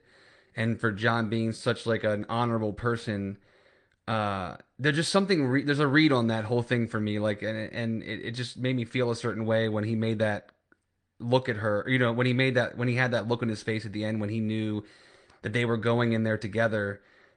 And for John being such like an honorable person, uh, there's just something, re- there's a read on that whole thing for me. Like, and, and it, it just made me feel a certain way when he made that look at her, you know, when he made that, when he had that look on his face at the end, when he knew that they were going in there together